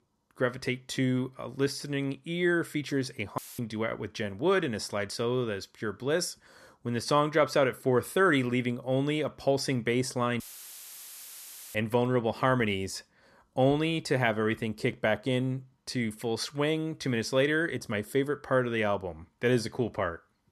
Gravitate to a listening ear features a haunting duet with Jen Wood and a slide solo that is pure bliss. When the song drops out at 4:30, leaving only a pulsing bass line, and vulnerable harmonies, only to have everything kick back in to full swing two minutes later. It's my favorite part of the album. That is a cool part.